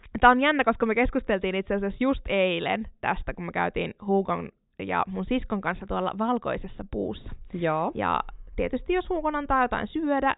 Tämä on jännä, koska me keskusteltiin itse asiassa just eilen tästä, kun me käytiin Huukon ja mun siskon kanssa tuolla valkoisessa puussa. Joo. Ja tietysti jos Huukon antaa jotain syödä,